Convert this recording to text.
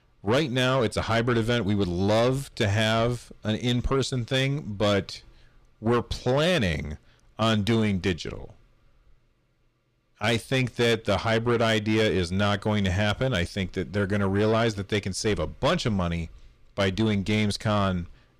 right now it's a hybrid event. We would love to have an in person thing, but we're planning on doing digital. I think that the hybrid idea is not going to happen. I think that they're going to realize that they can save a bunch of money by doing Games Con,